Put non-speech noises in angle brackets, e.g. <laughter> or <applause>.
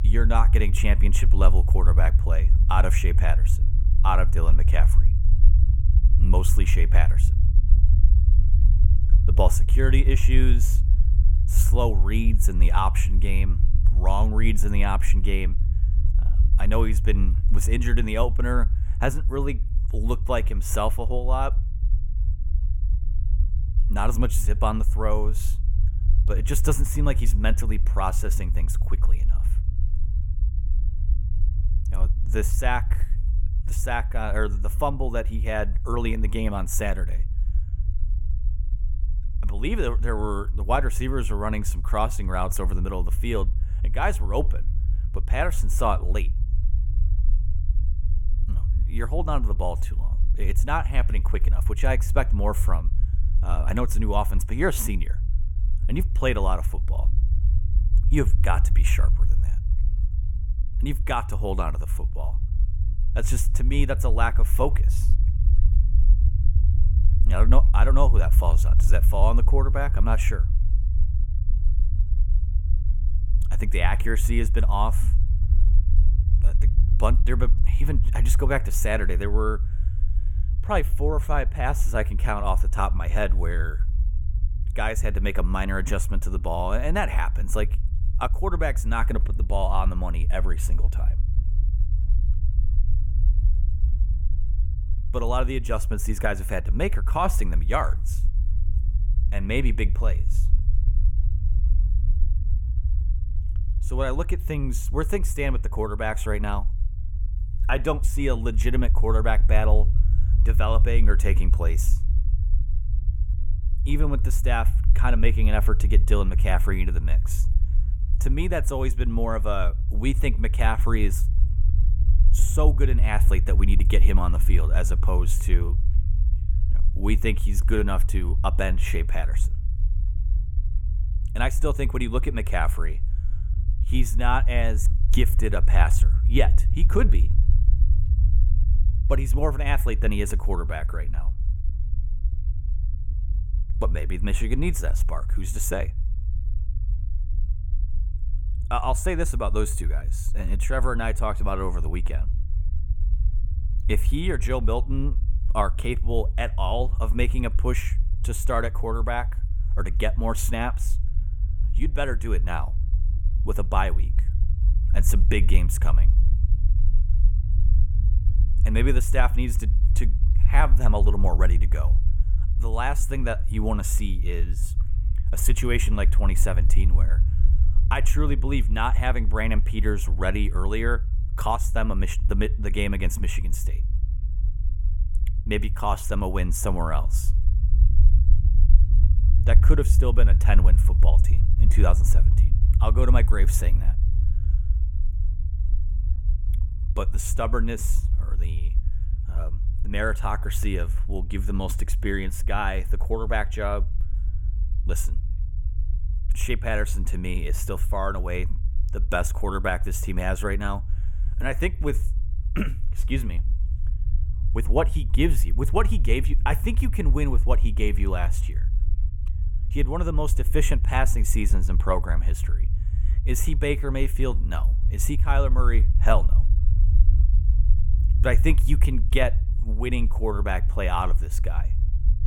you're not getting championship level quarterback play out of Shea Patterson, out of Dylan McCaffrey, mostly Shea Patterson. The ball security issues, slow reads in the option game, wrong reads in the option game. Uh, I know he's been was injured in the opener. Hasn't really looked like himself a whole lot. Not as much zip on the throws, but it just doesn't seem like he's mentally processing things quickly enough. You know, the sack, the sack uh, or the fumble that he had early in the game on Saturday. I believe there, there were the wide receivers were running some crossing routes over the middle of the field and guys were open, but Patterson saw it late. No, you're holding on to the ball too long. It's not happening quick enough, which I expect more from. Uh, I know it's a new offense, but you're a senior, and you've played a lot of football. You've got to be sharper than that, and you've got to hold on to the football. That's just to me. That's a lack of focus. I don't know. I don't know who that falls on. Does that fall on the quarterback? I'm not sure. I think the accuracy has been off. I think there but even i just go back to saturday there were probably four or five passes i can count off the top of my head where guys had to make a minor adjustment to the ball and that happens like a quarterback's not going to put the ball on the money every single time but a lot of the adjustments these guys have had to make are costing them yards and maybe big plays so when i look at things where things stand with the quarterbacks right now I don't see a legitimate quarterback battle developing or taking place. Even with the staff kind of making an effort to get Dylan McCaffrey into the mix. To me, that's always been more of a we think McCaffrey is so good an athlete that we need to get him on the field, as opposed to you know, we think he's good enough to upend Shea Patterson. And I still think when you look at McCaffrey, he's not as gifted a passer yet. He could be. But he's more of an athlete than he is a quarterback right now. But maybe Michigan needs that spark. Who's to say? I'll say this about those two guys, and Trevor and I talked about it over the weekend. If he or Joe Milton are capable at all of making a push to start at quarterback or to get more snaps, you'd better do it now, with a bye week, and some big games coming and maybe the staff needs to to have them a little more ready to go. The last thing that you want to see is a situation like 2017 where I truly believe not having Brandon Peters ready earlier cost them a, the the game against Michigan State. Maybe cost them a win somewhere else. That could have still been a 10-win football team in 2017. I'll go to my grave saying that. But the stubbornness, or the um, the meritocracy of, we'll give the most experienced guy the quarterback job. Listen, Shea Patterson to me is still far and away the best quarterback this team has right now, and I think with <clears throat> excuse me, with what he gives you, with what he gave you, I think you can win with what he gave you last year. He had one of the most efficient passing seasons in program history. Is he Baker Mayfield? No. Is he Kyler Murray? Hell no. But I think you can get winning quarterback play out of this guy.